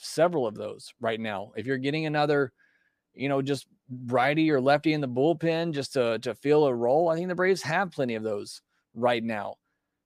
several of those right now if you're getting another you know just righty or lefty in the bullpen just to to fill a role i think the Braves have plenty of those right now